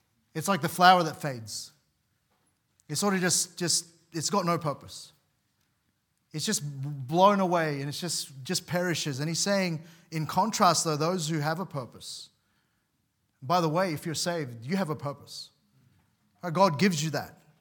it's like the flower that fades it's sort of just, just it's got no purpose it's just blown away and it just, just perishes. And he's saying, in contrast, though, those who have a purpose. By the way, if you're saved, you have a purpose. God gives you that,